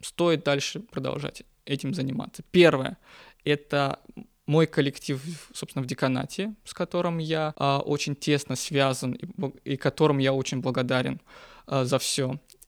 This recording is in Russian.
стоит дальше продолжать этим заниматься. Первое — это мой коллектив, собственно, в деканате, с которым я очень тесно связан и которым я очень благодарен за все.